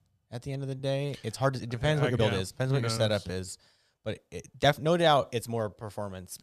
at the end of the day it's hard to, it depends what I, your build yeah. is depends, depends what knows. your setup is. But it def- no doubt, it's more performance.